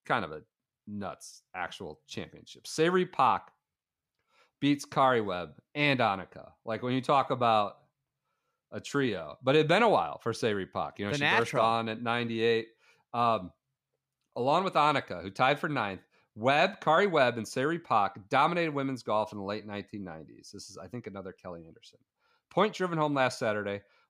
kind of a nuts actual championship. Sari Pak beats Kari Webb and Annika. Like when you talk about a trio. But it had been a while for Sari Pak. You know the she natural. burst on at ninety-eight, um, along with Annika, who tied for ninth. Webb, Kari Webb, and Sari Pock dominated women's golf in the late 1990s. This is, I think, another Kelly Anderson. Point driven home last Saturday